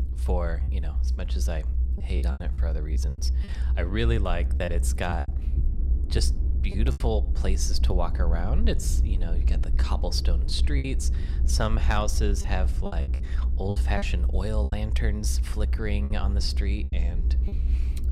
for, you know, as much as I hate on it for other reasons, I really like that it's got just beautiful places to walk around it's you know you got the cobblestone streets some houses have like old-fashioned oil lanterns flickering on the street and